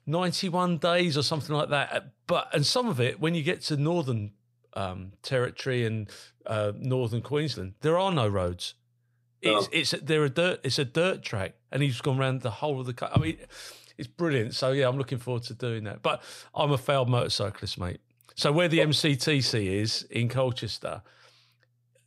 91 days or something like that. But and some of it, when you get to Northern um, Territory and uh, Northern Queensland, there are no roads. It's it's they're a dirt it's a dirt track and he's gone around the whole of the I mean it's brilliant so yeah I'm looking forward to doing that but I'm a failed motorcyclist mate so where the MCTC is in Colchester